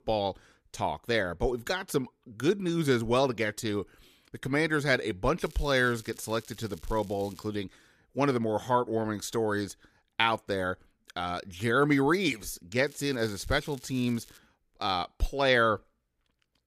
talk there but we've got some good news as well to get to the commanders had a bunch of players get selected to the pro bowl including one of the more heartwarming stories out there uh, jeremy reeves gets in as a special teams uh, player